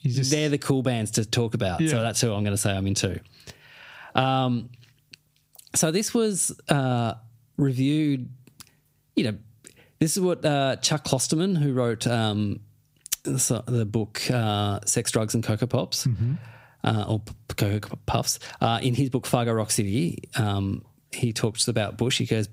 they're the cool bands to talk about. Yeah. So that's who I'm going to say I'm into. Um, so this was uh, reviewed, you know. This is what uh, Chuck Klosterman, who wrote um, the book uh, Sex, Drugs, and Cocoa Pops, mm-hmm. uh, or P- P- Puffs, uh, in his book Fargo Rock City, um, he talks about Bush. He goes,